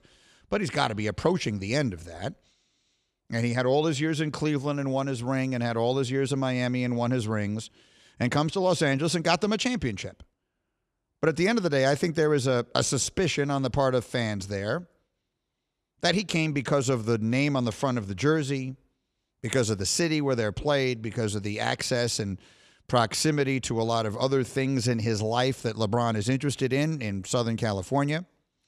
but he's got to be approaching the end of that. And he had all his years in Cleveland and won his ring, and had all his years in Miami and won his rings, and comes to Los Angeles and got them a championship. But at the end of the day, I think there is a, a suspicion on the part of fans there that he came because of the name on the front of the jersey, because of the city where they're played, because of the access and proximity to a lot of other things in his life that LeBron is interested in in Southern California.